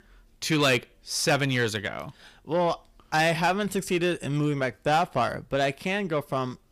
to like seven years ago. Well. I haven't succeeded in moving back that far, but I can go from